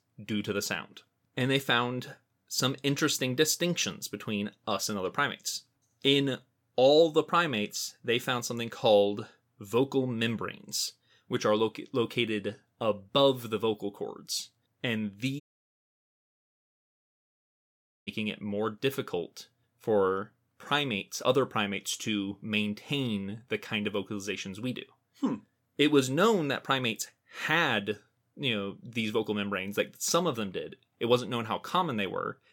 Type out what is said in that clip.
do to the sound. And they found some interesting distinctions between us and other primates. In all the primates, they found something called vocal membranes, which are lo- located above the vocal cords and these making it more difficult for primates other primates to maintain the kind of vocalizations we do hmm. it was known that primates had you know these vocal membranes like some of them did it wasn't known how common they were